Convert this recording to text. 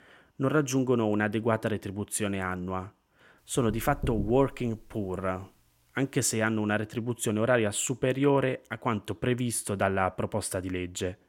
non raggiungono un'adeguata retribuzione annua. Sono di fatto working poor, anche se hanno una retribuzione oraria superiore a quanto previsto dalla proposta di legge.